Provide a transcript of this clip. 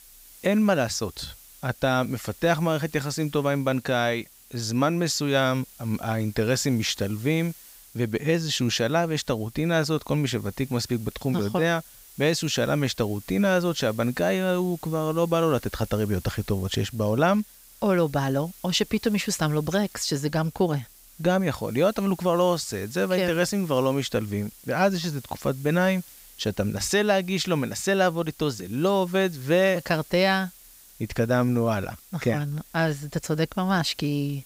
אין מה לעשות. אתה מפתח מערכת יחסים טובה עם בנקאי, זמן מסוים, האינטרסים משתלבים. ובאיזשהו שלב יש את הרוטינה הזאת, כל מי שוותיק מספיק בתחום נכון. יודע, באיזשהו שלב יש את הרוטינה הזאת, שהבנקאי הוא כבר לא בא לו לתת לך את הריביות הכי טובות שיש בעולם. או לא בא לו, או שפתאום מישהו שם לו ברקס, שזה גם קורה. גם יכול להיות, אבל הוא כבר לא עושה את זה, כן. והאינטרסים כבר לא משתלבים. ואז יש איזו תקופת ביניים, שאתה מנסה להגיש לו, מנסה לעבוד איתו, זה לא עובד, ו... בקרטע. התקדמנו הלאה. נכון, כן. אז אתה צודק ממש,